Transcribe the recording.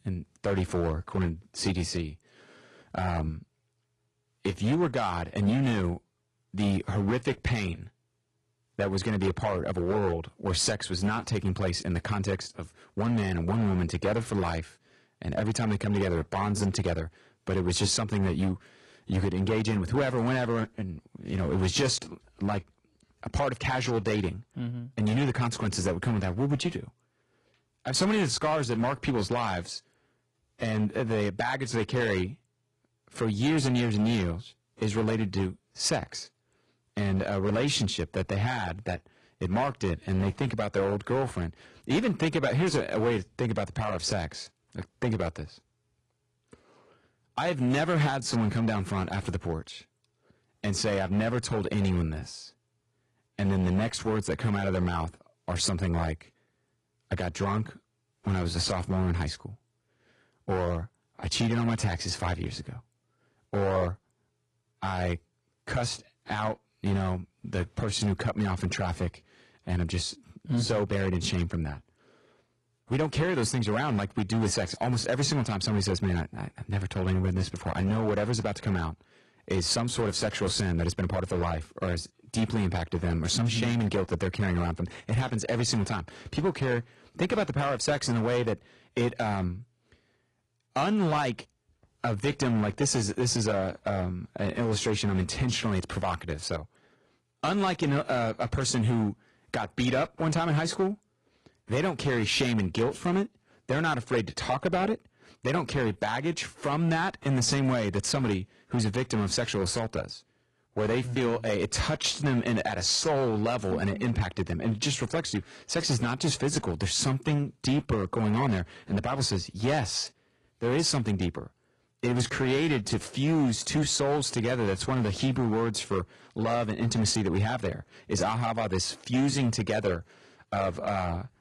and 34 according to cdc um, if you were god and you knew the horrific pain that was going to be a part of a world where sex was not taking place in the context of one man and one woman together for life, and every time they come together, it bonds them together. But it was just something that you, you could engage in with whoever, whenever, and you know it was just like a part of casual dating, mm-hmm. and you knew the consequences that would come with that. What would you do? I have so many of the scars that mark people's lives, and the baggage they carry, for years and years and years, is related to sex. And a relationship that they had that it marked it, and they think about their old girlfriend. Even think about here's a, a way to think about the power of sex like, think about this. I've never had someone come down front after the porch and say, I've never told anyone this. And then the next words that come out of their mouth are something like, I got drunk when I was a sophomore in high school, or I cheated on my taxes five years ago, or I cussed out you know the person who cut me off in traffic and i'm just mm-hmm. so buried in shame from that we don't carry those things around like we do with sex almost every single time somebody says man I, I, i've never told anyone this before i know whatever's about to come out is some sort of sexual sin that has been a part of their life or has deeply impacted them or some mm-hmm. shame and guilt that they're carrying around from it happens every single time people care think about the power of sex in the way that it um, unlike a victim like this is this is a um, an illustration. I'm intentionally it's provocative. So, unlike a, a person who got beat up one time in high school, they don't carry shame and guilt from it. They're not afraid to talk about it. They don't carry baggage from that in the same way that somebody who's a victim of sexual assault does, where they feel mm-hmm. a it touched them in, at a soul level mm-hmm. and it impacted them. And it just reflects to you. Sex is not just physical. There's something deeper going on there. And the Bible says yes, there is something deeper. It was created to fuse two souls together. That's one of the Hebrew words for love and intimacy that we have. There is ahava, this fusing together of,